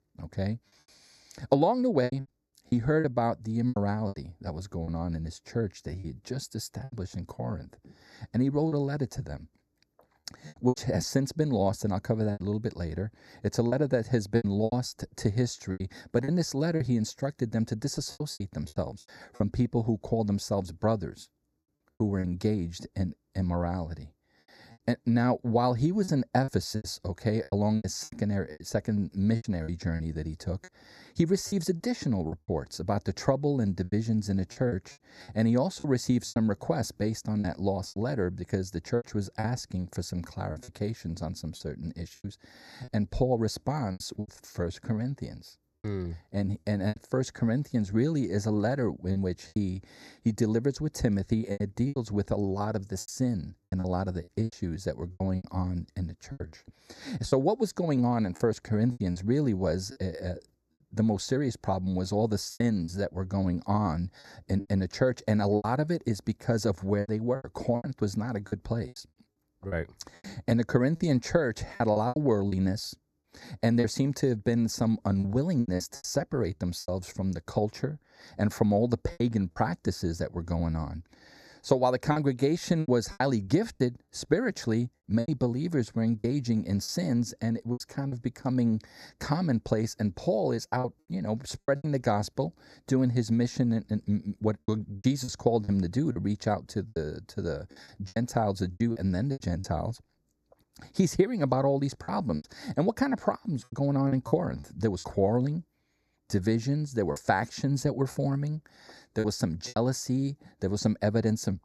Okay. Along the way he heard about the immorality that was going on in his church that he had just established in Corinth and he wrote a letter to them which has since been lost and I'll cover that a little bit later. It's a letter that has been lost to history, but in this letter he instructed them to disassociate themselves from people who called themselves brothers who were engaged in immorality. Now, while he was in Ephesus, okay, along this second missionary journey that he took, he receives additional reports about the trouble and divisions in the church, and he also receives some requests based on that lost letter because the church was asking for some clarifications on some certain issues, and Paul responds with 1 Corinthians. And, and at first corinthians really is a letter in which he, he delivers with timothy and it deals with a lot of the sin and a lot of the issues that were going on in the church so what was going on in first corinthians really was a, a, the most serious problem was all the sins that were going on in, in the church and a lot of it is because of where they were corinth was not a good place right and the corinthian church had a lot of worldliness and there seemed to have been some unwillingness to separate themselves from the culture and from all the pagan practices that were going on so while the congregation was highly gifted spiritually many believers were engaging in sins and it was kind of becoming commonplace and paul is out you know spreading the gospel doing his mission and what jesus called him to do to reach out to the to the gentiles the jew and then the gentiles He's hearing about all these problems. And what kind of problems were going on in Corinth? There was quarreling, divisions. There were factions that were forming. There was some jealousy. There was some evidence of